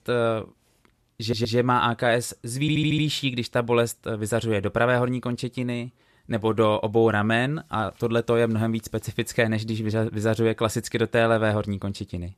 že má AKS, zvýší, když ta bolest vyzařuje do pravé horní končetiny nebo do obou ramen. A tohle je mnohem víc specifické, než když vyzařuje klasicky do té levé horní končetiny.